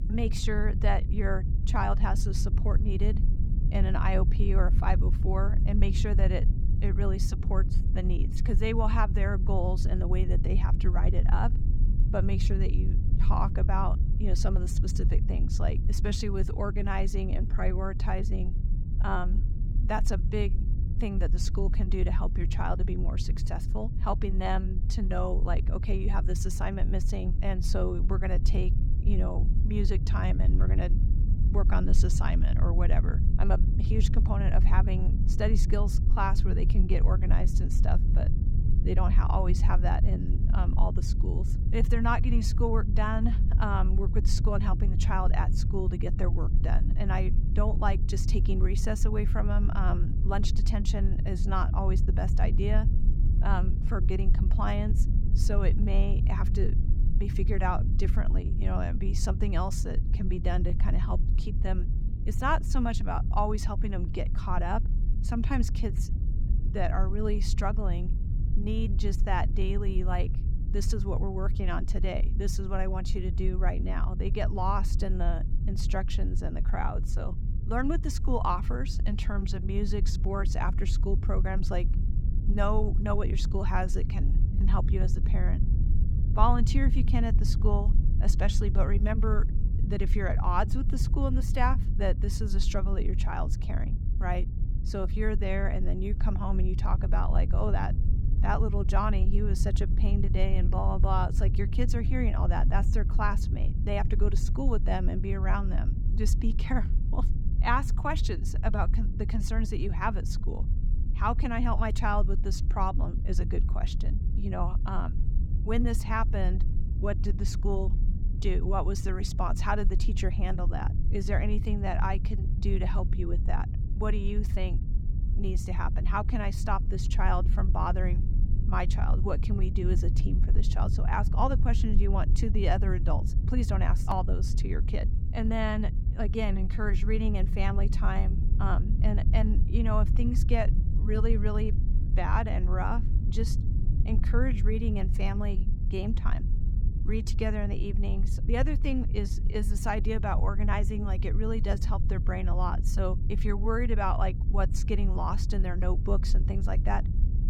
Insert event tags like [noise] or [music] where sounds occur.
make sure that your child has the support needed in an iop or a 504 and make sure that it it really supports the needs because they will have their goals and the way that they have to write it up but make sure that you talk about you know some of the specific things like especially with organizing and prioritizing um, that's a big thing that the school can do to help your child to be more successful helping them to know like okay you have this assignment missing and so we're going to take you know music time and we're going to work on this assignment or whatever. I'm a huge component of having study skills class where they can get organized and stuff, but they don't ha- always have that in um, all the schools. If they're not getting schoolwork done, um, work with school and helping the child at school to get their work done. And I don't like just taking recess away from them. Um, lunch detention is not always the best idea um, for getting compliance. So it may have to be figured out differently you know and be something else that can be done to kind of help keep them it's not so much about always helping them get caught up sometimes kids that are really struggling need just that daily like this is what we're working on today this is what i want you to do right now they get lost in the instructions and the crowd so learn what the school offers in terms of music sports after school programs like know know what your school has that can can help you as a parent volunteer if you can at the school especially but remember that if you're at odds with the school and the staff that this is a struggle that your child's carrying right so if you're there and then you come home and you talk about like oh that that little johnny he was such a pain today and blah blah it's like your kids are hearing all that that's their classmate they have to go to school with them and be around them just be careful [laughs] ask questions about con- the concerns that you have at school how can i help my child with this problem is a good question you know um when this happened what did the school do what was the response how did the teacher handle that is there anything that i can do to help you with that what do you think needs to happen how can i stop this child from bothering my child what can we do as a team for this child so ask all the questions you want to the other adults please don't ask all those to your kid and then again encourage reading and family time um, and and you know if things get really really bad and rough just Encourage reading and family game time. Read together in the evenings. The other thing is is this idea about organizing. Like it really does help their brain a lot. So if you're worried about like what's getting lost in their notebooks and things like that,